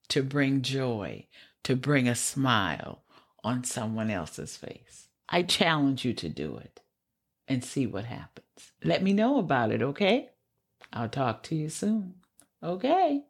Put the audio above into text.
to bring joy to bring a smile on someone else's face i challenge you to do it and see what happens let me know about it okay i'll talk to you soon Okay,